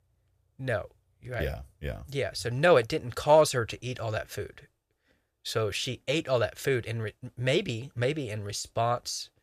No." Right. Yeah, yeah, yeah, so no, it didn't cause her to eat all that food, so she ate all that food and re- maybe, maybe in response